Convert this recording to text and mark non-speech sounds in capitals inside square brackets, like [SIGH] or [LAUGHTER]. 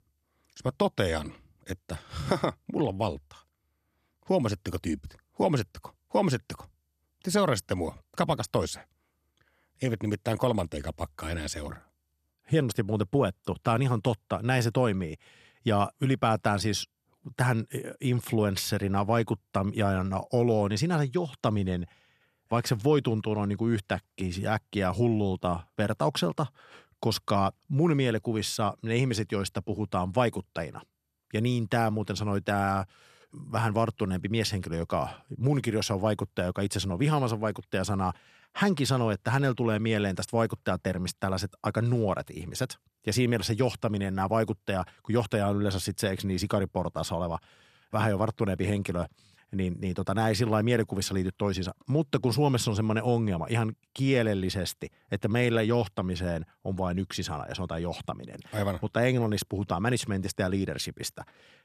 Jos mä totean, että [HAHA], mulla on valtaa. Huomasitteko tyypit? Huomasitteko? Huomasitteko? Te seurasitte mua. Kapakas toiseen. Eivät nimittäin kolmanteen pakkaa enää seuraa. Hienosti muuten puettu. Tämä on ihan totta. Näin se toimii. Ja ylipäätään siis – tähän influencerina vaikuttajana oloon, niin sinänsä johtaminen, vaikka se voi tuntua noin niin kuin yhtäkkiä äkkiä hullulta vertaukselta, koska mun mielikuvissa ne ihmiset, joista puhutaan vaikuttajina, ja niin tämä muuten sanoi tämä vähän varttuneempi mieshenkilö, joka mun kirjassa on vaikuttaja, joka itse sanoo vihaamansa sana hänkin sanoi, että hänellä tulee mieleen tästä vaikuttajatermistä tällaiset aika nuoret ihmiset, ja siinä mielessä se johtaminen, nämä vaikuttaja, kun johtaja on yleensä sitten se, eikö, niin sikariportaassa oleva vähän jo varttuneempi henkilö, niin, niin tota, nämä ei sillä lailla mielikuvissa liity toisiinsa. Mutta kun Suomessa on semmoinen ongelma ihan kielellisesti, että meillä johtamiseen on vain yksi sana ja se on tämä johtaminen. Aivan. Mutta englannissa puhutaan managementista ja leadershipista.